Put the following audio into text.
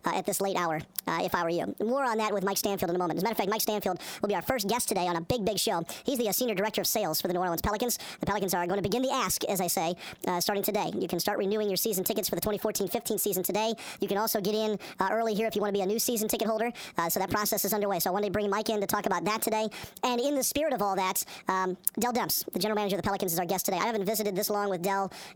at this late hour. Uh, if I were you, more on that with Mike Stanfield in a moment. As a matter of fact, Mike Stanfield will be our first guest today on a big, big show. He's the uh, senior director of sales for the New Orleans Pelicans. The Pelicans are going to begin the ask, as I say, uh, starting today. You can start renewing your season tickets for the 2014 15 season today. You can also get in uh, early here if you want to be a new season ticket holder. Uh, so that process is underway. So I wanted to bring Mike in to talk about that today and in the spirit of all that, um, dell dumps, the general manager of the pelicans, is our guest today. i haven't visited this long with dell